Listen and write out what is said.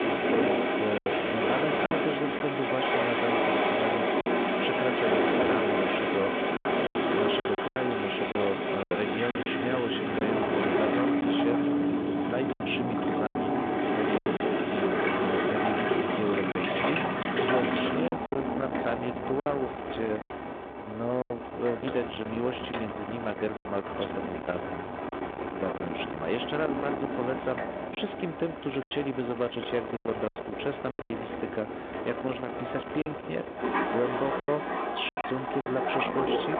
Tych swoich badań, ale też ze względu właśnie na zainteresowanie przekraczające ramy naszego, naszego kraju, naszego regionu, śmiało sięgające i wadzące się z największymi tuzami mediewistyki, mediewistyki europejskiej, łącznie ze znawcami rytuałów, gdzie no widać, że miłości między nim a Gerdem Althoffem od dawna. Od dawna już nie ma. Jeszcze raz bardzo polecam wszystkim tym, którzy chcieliby zobaczyć, jak wygląda współczesna mediewistyka, jak można pisać pięknie, głęboko, z szacunkiem dla przeszłości,